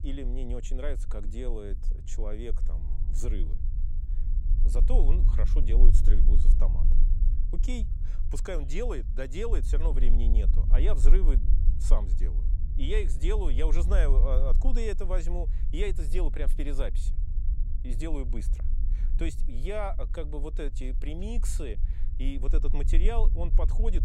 или мне не очень нравится, как делает человек там взрывы. Зато он хорошо делает стрельбу из автомата. Окей, пускай он делает, доделает, да все равно времени нету. А я взрывы сам сделаю и я их сделаю, я уже знаю, откуда я это возьму, и я это сделаю прямо в перезаписи, и сделаю быстро. То есть я как бы вот эти премиксы и вот этот материал, он